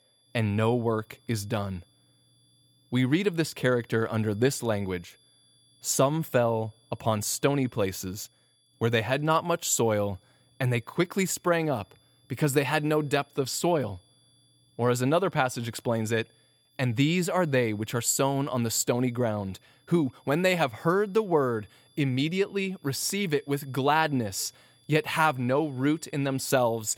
and no work is done. We read of this character under this language Some fell upon stony places, where they had not much soil, and they quickly sprang up, because they had no depth of soil. Or, as another passage explains it, And these are they which are sown on the stony ground, who, when they have heard the word, immediately receive it with gladness. Yet have no root in themselves,